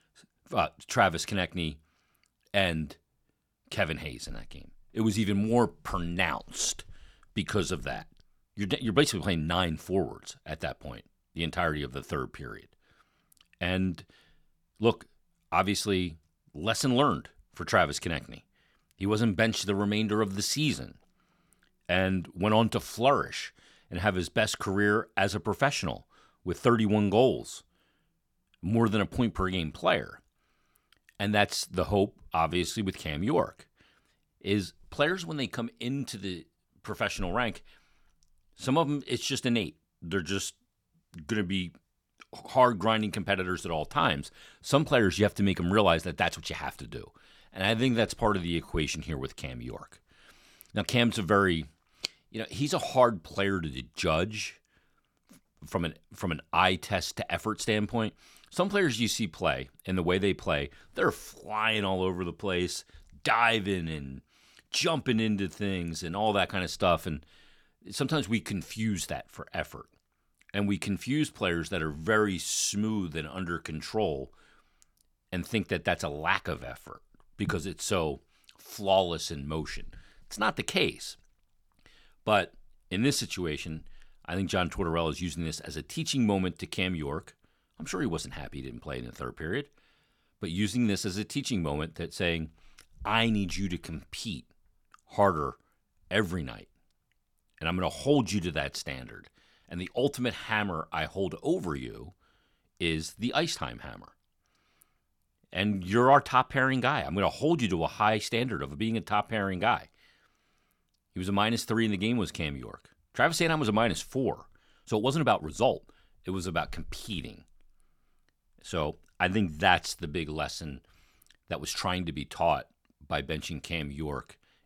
uh, Travis Konechny and Kevin Hayes in that game. It was even more pronounced because of that. You're, you're basically playing nine forwards at that point. The entirety of the third period and look obviously lesson learned for Travis Konechny he wasn't benched the remainder of the season and went on to flourish and have his best career as a professional with 31 goals more than a point per game player and that's the hope obviously with Cam York is players when they come into the professional rank some of them it's just innate they're just going to be hard grinding competitors at all times. Some players you have to make them realize that that's what you have to do. And I think that's part of the equation here with Cam York. Now Cam's a very you know, he's a hard player to judge from an from an eye test to effort standpoint. Some players you see play and the way they play, they're flying all over the place, diving and jumping into things and all that kind of stuff and sometimes we confuse that for effort and we confuse players that are very smooth and under control and think that that's a lack of effort because it's so flawless in motion. it's not the case. but in this situation, i think john tortorella is using this as a teaching moment to cam york. i'm sure he wasn't happy he didn't play in the third period. but using this as a teaching moment that's saying, i need you to compete harder every night. and i'm going to hold you to that standard. And the ultimate hammer I hold over you is the ice time hammer, and you're our top pairing guy. I'm going to hold you to a high standard of being a top pairing guy. He was a minus three in the game. Was Cam York? Travis Sanheim was a minus four. So it wasn't about result; it was about competing. So I think that's the big lesson that was trying to be taught by benching Cam York